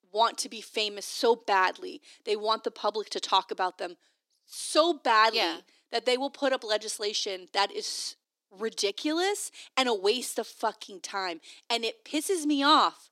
want to be famous so badly. They want the public to talk about them so badly yeah. that they will put up legislation that is ridiculous and a waste of fucking time and it pisses me off